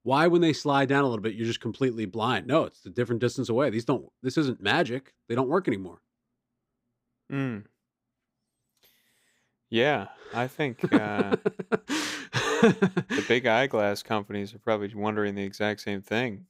Why, when they slide down a little bit, you're just completely blind. No, it's the different distance away these don't this isn't magic, they don't work anymore. Mm. yeah, I think uh, the big eyeglass companies are probably wondering the exact same thing